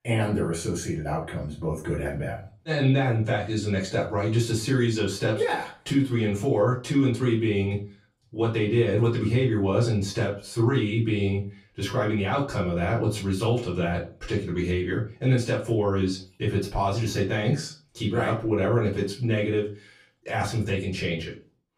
and their associated outcomes both good and bad and that in fact is the next step right just a series of steps yeah. two three and four two and three being what they did what the behavior was and step three being describing the outcome of that what's the result of that particular behavior and then step four is if it's positive just say thanks keep right. it up whatever and if it's negative ask them if they can change it